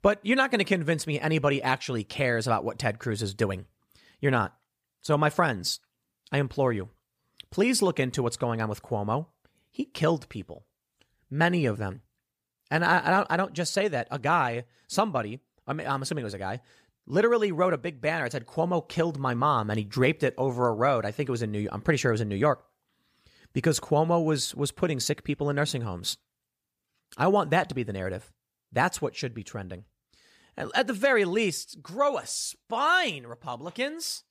but you're not going to convince me anybody actually cares about what ted cruz is doing. you're not. so my friends, i implore you, please look into what's going on with cuomo. he killed people. many of them. and i, I, don't, I don't just say that. a guy, somebody, I mean, i'm assuming it was a guy, literally wrote a big banner that said cuomo killed my mom and he draped it over a road. i think it was in new i'm pretty sure it was in new york. because cuomo was, was putting sick people in nursing homes. i want that to be the narrative. that's what should be trending. At the very least, grow a spine, Republicans.